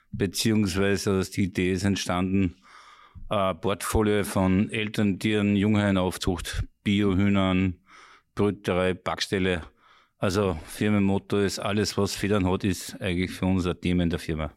Beziehungsweise, dass die Idee ist entstanden, eine Portfolio von Elterntieren, aufzucht, Biohühnern, Brütterei, Backstelle. Also, Firmenmotto ist, alles, was Federn hat, ist eigentlich für unser Thema in der Firma.